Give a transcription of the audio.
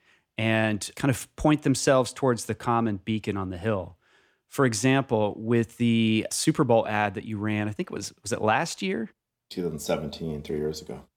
and kind of point themselves towards the common beacon on the hill. For example, with the Super Bowl ad that you ran, I think it was was it last year? 2017 3 years ago